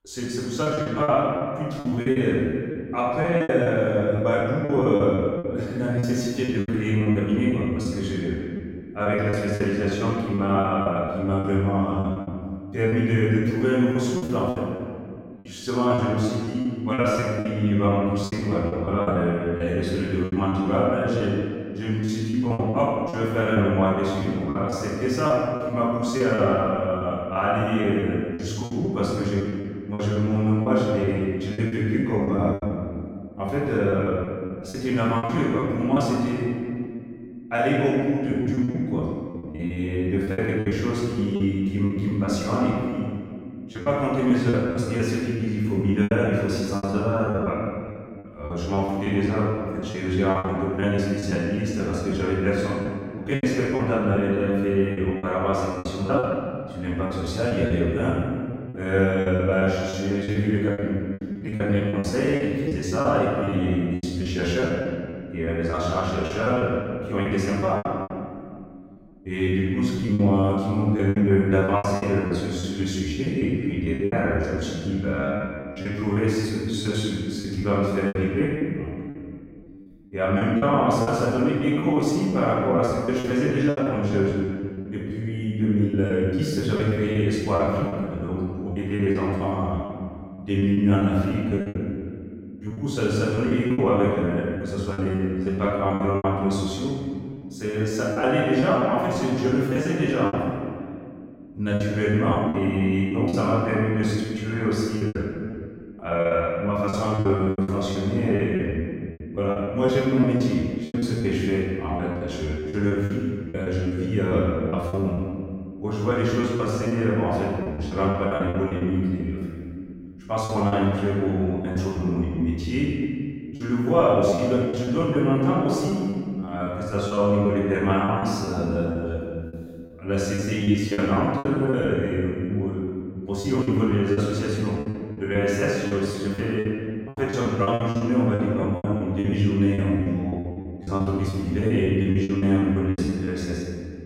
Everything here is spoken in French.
c'est c'est pour ça que j'ai pas pu trouver euh, après euh, bah d'où euh, la, la nécessité de créer mon cabinet quoi parce que j'ai avec la spécialisation qui m'a qui m'a vraiment permis de, de trouver un nouveau souffle en fait Justement, je me suis dit, voilà ce qui va me pousser, quoi. Donc, voilà, RSE le développement durable. Je, je me suis dit, bon, hop, je vais faire un mémoire dessus. Donc, voilà, c'était ça qui m'a poussé à, à aller jusqu'au bout parce que j'ai, je, moi, je, mon mémoire, je l'ai, je l'ai vécu comme, euh, en fait, euh, c'était une aventure, quoi. Pour moi, c'était aller au bout de, du bout, quoi. Et de faire quelque chose qui, qui, qui me qui passionne et qui, je n'ai pas compté mes heures, parce qu'il y a ceux qui disent qu'il faut 1000 heures, il faut 600 heures. Bah, euh, je m'en foutais des heures. Quoi. En fait, j'ai, j'ai rencontré plein de spécialistes, parce que je n'avais personne. Aucun expert comptable n'avait déjà fait auparavant cette mission-là. Sur l'impact social, il n'y avait aucun. Euh, bah, j'ai, j'ai vu les, cabine- les cabinets de conseil qui faisaient ça, et puis les, les, les chercheurs, les anciens chercheurs, qui ont été sympas. Hein. Et du coup, ce qui m'a, qui m'a permis de, d'avancer de, de, sur, sur le sujet, et puis derrière, je me suis dit, bah, j'ai trouvé ce, ce, ce qui va me faire vibrer. Donc, et en même temps, ça, ça donnait écho aussi par rapport à ce que je faisais déjà. Comme je, je. Depuis 2010, j'avais créé Espoir Afrique donc pour aider les enfants démunis en Afrique. Du coup, ça, ça donnait écho avec euh, que ce soit les impacts environnementaux et sociaux. C'est, ça allait déjà, en fait, je le faisais déjà, en fait, naturellement. Et donc, ça m'a permis de structurer aussi euh, euh, ma façon de, de fonctionner. Et voilà. Moi, j'aime mon métier. J'aime ce que je fais. En fait, je, je le vis. Euh, je vis euh, à fond. Bon, je vois des choses passer. Bon, en fait, bon, je ne rentre pas dans les polémiques. Les, en fait, je pense qu'on a un très, beau, un très beau métier. Je le vois aussi. Je, je donne de mon temps aussi. Euh, que ce soit au niveau des permanences, euh, à la CCI ici à Nantes, euh, ou euh, aussi au niveau des associations de l'ESS, j'ai aussi j'ai fait. En fait, je me prends une journée, on va dire, par mois, donc une demi-journée au niveau des entreprises privées et une demi-journée au niveau de l'ESS.